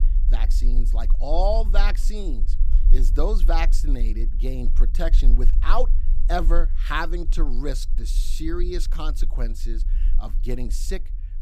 vaccines like all vaccines is those vaccinated gain protection without Ever having to risk the serious consequences of getting sick